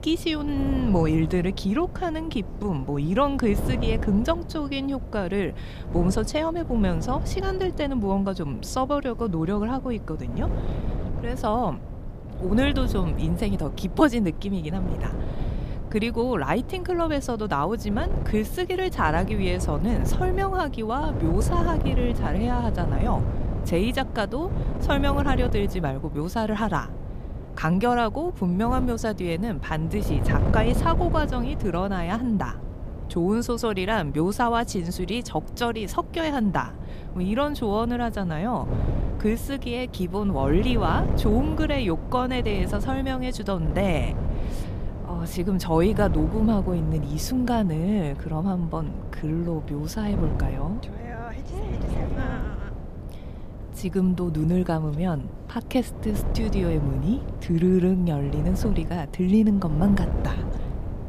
쉬운 뭐 일들을 기록하는 기쁨, 뭐 이런 글쓰기의 긍정적인 효과를 몸서 체험해 보면서 시간 될 때는 무언가 좀 써보려고 노력을 하고 있거든요. 그래서 오늘도 좀 인생이 더 깊어진 느낌이긴 합니다. 그리고 라이팅 클럽에서도 나오지만 글쓰기를 잘하기 위해서는 설명하기와 묘사하기를 잘 해야 하잖아요. 제이 작가도 설명을 하려 들지 말고 묘사를 하라. 간결하고 분명한 묘사 뒤에는 반드시 작가의 사고 과정이 드러나야 한다. 좋은 소설이란 묘사와 진술이 적절히 섞여야 한다. 뭐 이런 조언을 하잖아요. 글쓰기의 기본 원리와 좋은 글의 요건에 대해서 설명해 주던데, 어, 지금 저희가 녹음하고 있는 이 순간을 그럼 한번 글로 묘사해 볼까요? 좋아요. 해주세요, 해주세요. 지금도 눈을 감으면 팟캐스트 스튜디오의 문이 드르릉 열리는 소리가 들리는 것만 같다.